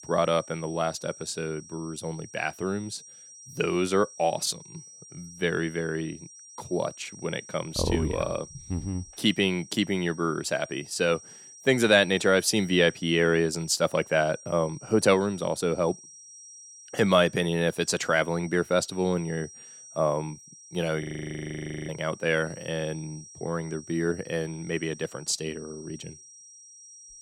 brought up in the last episode, brewers only bathrooms. Those are awesome very very clutch when it comes to oh, yeah. uh mm-hmm. keeping keeping your brewers happy. So things of that nature I've seen VIP areas and stuff like that. Um hotel rooms also help. In my opinion if it's a traveling beer festival and you're um you know flying out there and pouring their beer in maybe a different state or region